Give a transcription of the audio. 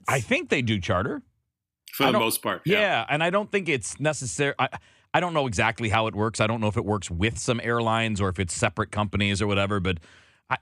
I think they do charter for the most part. Yeah. yeah. And I don't think it's necessary. I I don't know exactly how it works. I don't know if it works with some airlines or if it's separate companies or whatever. But